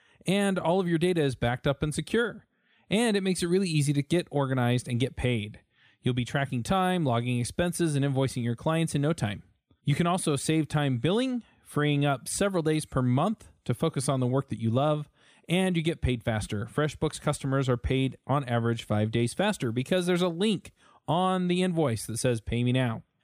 and all of your data is backed up and secure. And it makes it really easy to get organized and get paid. You'll be tracking time, logging expenses, and invoicing your clients in no time you can also save time billing freeing up several days per month to focus on the work that you love and you get paid faster freshbooks customers are paid on average five days faster because there's a link on the invoice that says pay me now